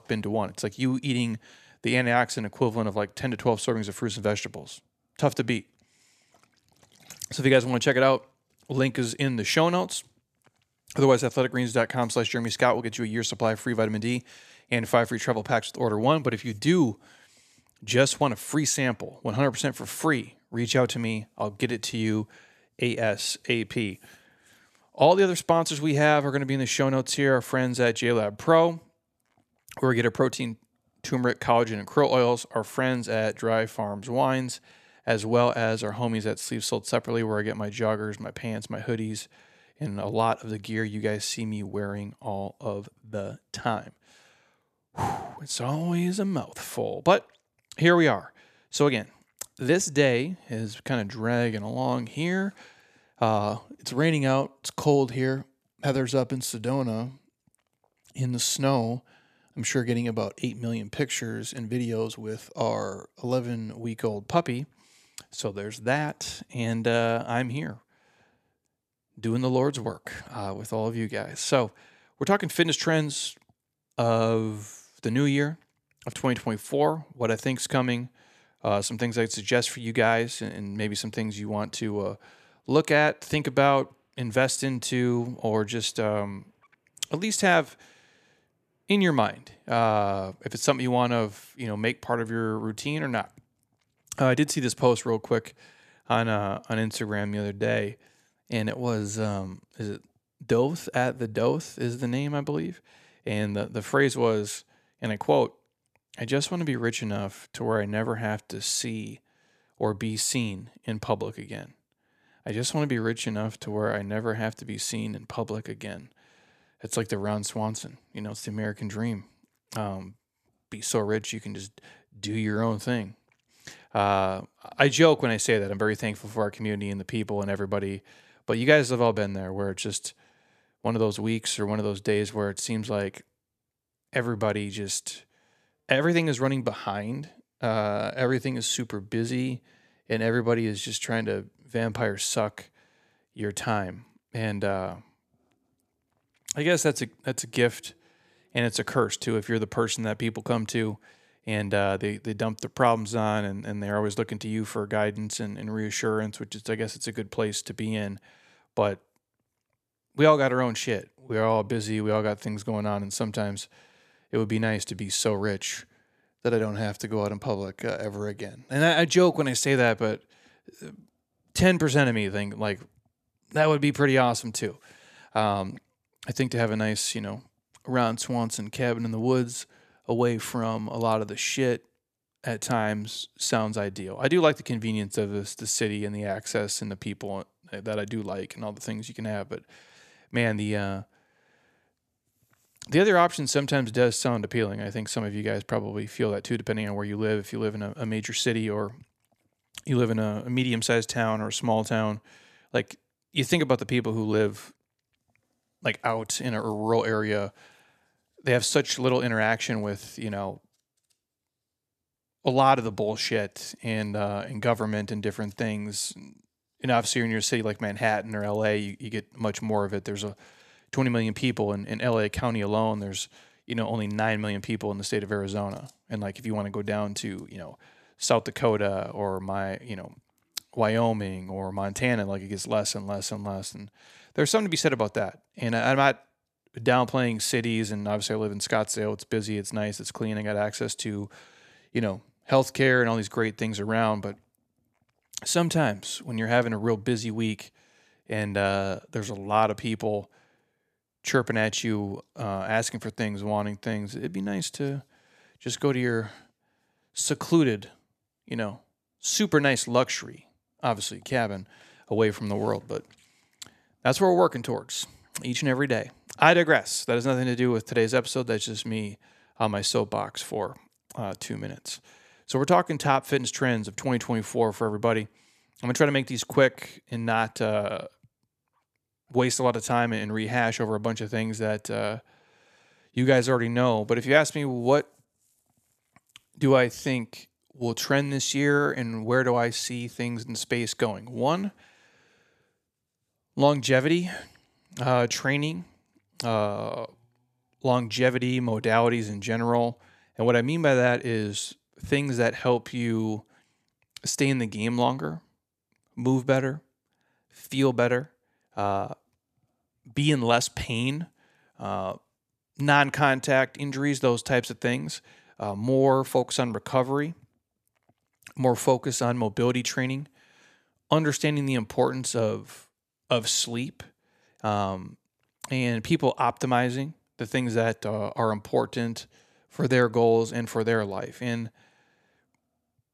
into one. It's like you eating the antioxidant equivalent of like 10 to 12 servings of fruits and vegetables. Tough to beat. So if you guys want to check it out, link is in the show notes. Otherwise, athleticgreens.com slash Jeremy Scott will get you a year supply of free vitamin D and five free travel packs with order one. But if you do just want a free sample, 100% for free, reach out to me. I'll get it to you ASAP. All the other sponsors we have are going to be in the show notes here our friends at JLab Pro, where we get our protein, turmeric, collagen, and krill oils, our friends at Dry Farms Wines, as well as our homies at Sleeve Sold Separately, where I get my joggers, my pants, my hoodies. And a lot of the gear you guys see me wearing all of the time. Whew, it's always a mouthful, but here we are. So, again, this day is kind of dragging along here. Uh, it's raining out, it's cold here. Heather's up in Sedona in the snow, I'm sure getting about 8 million pictures and videos with our 11 week old puppy. So, there's that, and uh, I'm here. Doing the Lord's work uh, with all of you guys. So, we're talking fitness trends of the new year of twenty twenty four. What I think is coming, uh, some things I'd suggest for you guys, and maybe some things you want to uh, look at, think about, invest into, or just um, at least have in your mind. Uh, if it's something you want to, f- you know, make part of your routine or not. Uh, I did see this post real quick on, uh, on Instagram the other day. And it was, um, is it Doth at the Doth is the name, I believe? And the, the phrase was, and I quote, I just want to be rich enough to where I never have to see or be seen in public again. I just want to be rich enough to where I never have to be seen in public again. It's like the Ron Swanson, you know, it's the American dream. Um, be so rich, you can just do your own thing. Uh, I joke when I say that. I'm very thankful for our community and the people and everybody. But you guys have all been there where it's just one of those weeks or one of those days where it seems like everybody just everything is running behind. Uh, everything is super busy and everybody is just trying to vampire suck your time. And uh, I guess that's a that's a gift and it's a curse too if you're the person that people come to, and uh, they they dump the problems on, and, and they're always looking to you for guidance and, and reassurance, which is I guess it's a good place to be in. But we all got our own shit. We are all busy. We all got things going on. And sometimes it would be nice to be so rich that I don't have to go out in public uh, ever again. And I, I joke when I say that, but ten percent of me think like that would be pretty awesome too. Um, I think to have a nice, you know, Ron swanson cabin in the woods. Away from a lot of the shit, at times sounds ideal. I do like the convenience of this, the city and the access and the people that I do like, and all the things you can have. But man, the uh, the other option sometimes does sound appealing. I think some of you guys probably feel that too. Depending on where you live, if you live in a major city or you live in a medium-sized town or a small town, like you think about the people who live like out in a rural area. They have such little interaction with, you know, a lot of the bullshit and uh in government and different things. And obviously in your city like Manhattan or LA, you you get much more of it. There's a twenty million people in in LA County alone, there's you know, only nine million people in the state of Arizona. And like if you want to go down to, you know, South Dakota or my you know, Wyoming or Montana, like it gets less and less and less. And there's something to be said about that. And I'm not Downplaying cities, and obviously, I live in Scottsdale. It's busy, it's nice, it's clean. I got access to, you know, healthcare and all these great things around. But sometimes when you're having a real busy week and uh, there's a lot of people chirping at you, uh, asking for things, wanting things, it'd be nice to just go to your secluded, you know, super nice luxury, obviously, cabin away from the world. But that's what we're working towards each and every day. I digress. That has nothing to do with today's episode. That's just me on my soapbox for uh, two minutes. So, we're talking top fitness trends of 2024 for everybody. I'm going to try to make these quick and not uh, waste a lot of time and rehash over a bunch of things that uh, you guys already know. But if you ask me, what do I think will trend this year and where do I see things in space going? One, longevity, uh, training uh longevity modalities in general and what i mean by that is things that help you stay in the game longer move better feel better uh, be in less pain uh, non-contact injuries those types of things uh, more focus on recovery more focus on mobility training understanding the importance of of sleep um and people optimizing the things that uh, are important for their goals and for their life. And